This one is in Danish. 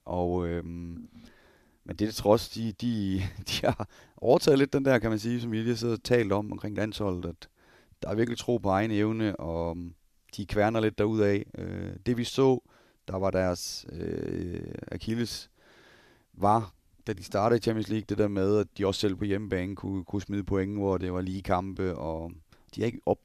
Øh, men det er det trods, de, de, de har overtaget lidt den der, kan man sige, som vi lige har talt om omkring landsholdet, at der er virkelig tro på egen evne, og de kværner lidt derude af. Øh, det vi så, der var deres øh, Achilles var da de startede i Champions League, det der med, at de også selv på hjemmebane kunne, kunne smide pointe, hvor det var lige kampe, og de har ikke